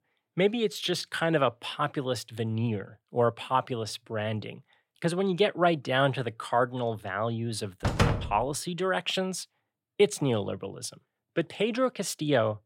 Maybe it's just kind of a populist veneer or a populist branding, because when you get right down to the cardinal values of the policy directions, it's neoliberalism. But Pedro Castillo,